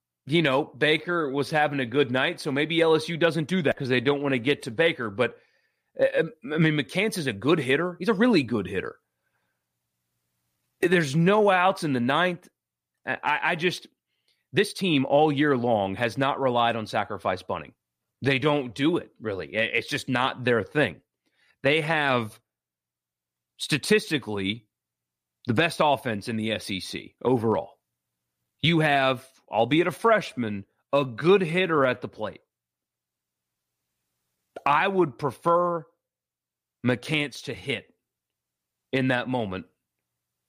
you know baker was having a good night so maybe lsu doesn't do that because they don't want to get to baker but i mean mccants is a good hitter he's a really good hitter there's no outs in the ninth I, I just this team all year long has not relied on sacrifice bunting they don't do it really it's just not their thing they have statistically the best offense in the SEC overall. You have, albeit a freshman, a good hitter at the plate. I would prefer McCants to hit in that moment